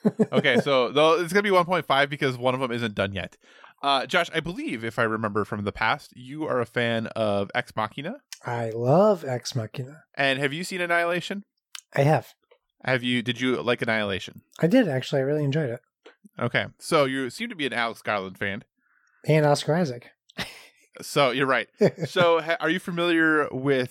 okay so though it's gonna be 1.5 because one of them isn't done yet uh josh i believe if i remember from the past you are a fan of ex machina i love ex machina and have you seen annihilation i have have you did you like annihilation i did actually i really enjoyed it okay so you seem to be an alex garland fan and oscar isaac so you're right so ha- are you familiar